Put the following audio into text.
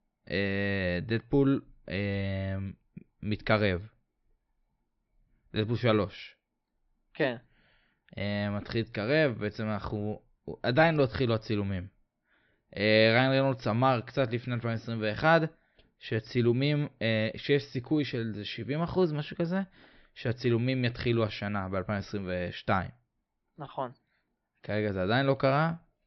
מתקרב. דדפול 3. כן. מתחיל להתקרב, בעצם אנחנו, הוא... עדיין לא התחילו הצילומים. ריין ריונולד אמר קצת לפני 2021 שצילומים שיש סיכוי של 70% משהו כזה שהצילומים יתחילו השנה ב2022. נכון. כרגע זה עדיין לא קרה